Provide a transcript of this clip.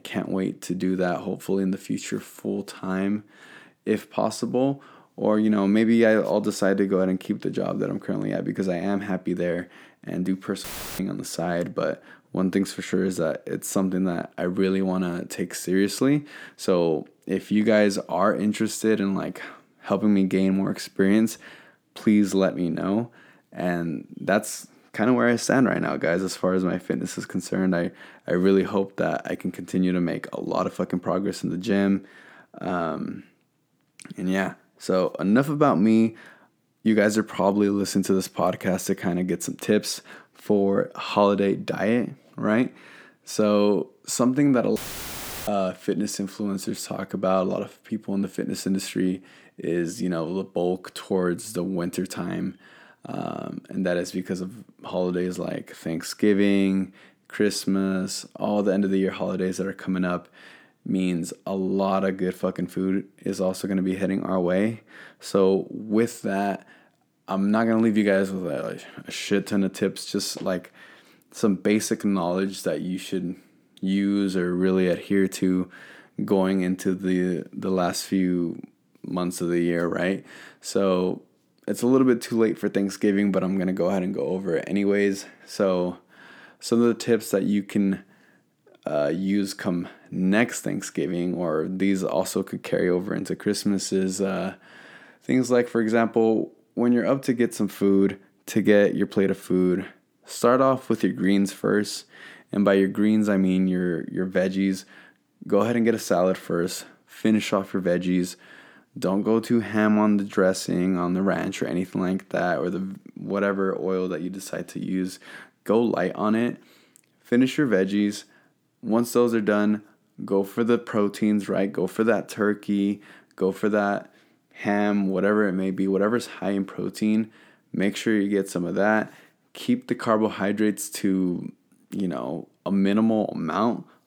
can't wait to do that, hopefully, in the future, full time if possible. Or, you know, maybe I'll decide to go ahead and keep the job that I'm currently at because I am happy there and do personal training on the side. But one thing's for sure is that it's something that I really wanna take seriously. So, if you guys are interested in like helping me gain more experience, please let me know and that's kind of where i stand right now guys as far as my fitness is concerned i, I really hope that i can continue to make a lot of fucking progress in the gym um, and yeah so enough about me you guys are probably listening to this podcast to kind of get some tips for holiday diet right so something that a uh, fitness influencers talk about a lot of people in the fitness industry is you know the bulk towards the winter time, um, and that is because of holidays like Thanksgiving, Christmas, all the end of the year holidays that are coming up, means a lot of good fucking food is also going to be heading our way. So with that, I'm not gonna leave you guys with a shit ton of tips. Just like some basic knowledge that you should use or really adhere to going into the the last few. Months of the year, right? So it's a little bit too late for Thanksgiving, but I'm gonna go ahead and go over it anyways. So some of the tips that you can uh, use come next Thanksgiving, or these also could carry over into Christmas. Is uh, things like, for example, when you're up to get some food to get your plate of food, start off with your greens first, and by your greens I mean your your veggies. Go ahead and get a salad first. Finish off your veggies. Don't go too ham on the dressing on the ranch or anything like that or the whatever oil that you decide to use. Go light on it. Finish your veggies. Once those are done, go for the proteins right. Go for that turkey, go for that ham, whatever it may be, whatever's high in protein. Make sure you get some of that. Keep the carbohydrates to, you know, a minimal amount.